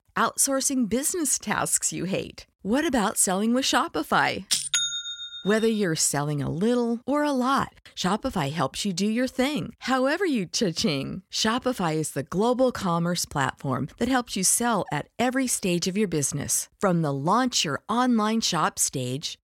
Outsourcing business tasks you hate? What about selling with Shopify? Whether you're selling a little or a lot, Shopify helps you do your thing. However you cha ching, Shopify is the global commerce platform that helps you sell at every stage of your business from the launch your online shop stage